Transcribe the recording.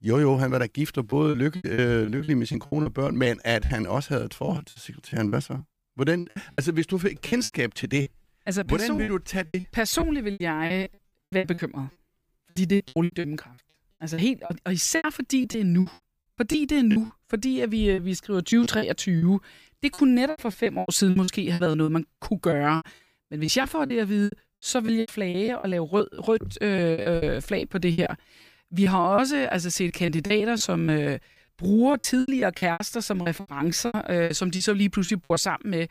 jo jo, han var der gift og både lykkelig, øh, lykkelig med sin kone og børn, men at han også havde et forhold til sekretæren, hvad så? Hvordan, altså hvis du fik kendskab til det, altså, person- hvordan vil du tage det? Personligt vil jeg være bekymret, fordi det er et dårligt dømmekraft. Altså, helt, og, og især fordi det er nu. Fordi det er nu. Fordi at vi, vi skriver 2023. Det kunne netop for fem år siden måske have været noget, man kunne gøre. Men hvis jeg får det at vide, så vil jeg flage og lave rødt rød, øh, flag på det her. Vi har også altså, set kandidater, som øh, bruger tidligere kærester som referencer, øh, som de så lige pludselig bor sammen med.